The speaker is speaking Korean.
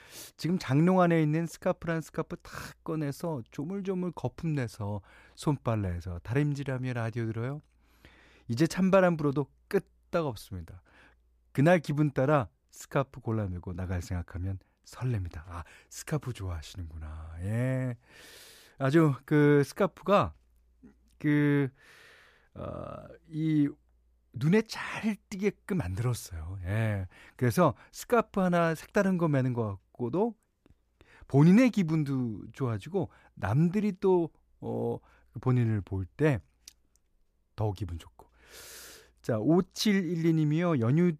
지금 장롱 안에 있는 스카프란 스카프 란 스카프 탁 꺼내서 조물조물 거품 내서 손빨래해서 다림질하며 라디오 들어요. 이제 찬바람 불어도 끄떡 없습니다. 그날 기분 따라 스카프 골라내고 나갈 생각하면 설렙니다. 아, 스카프 좋아하시는구나. 예. 아주, 그, 스카프가, 그, 어, 이, 눈에 잘 띄게끔 만들었어요. 예. 그래서, 스카프 하나 색다른 거 매는 거, 고도, 본인의 기분도 좋아지고, 남들이 또, 어, 본인을 볼 때, 더 기분 좋고. 자, 5712님이요, 연휴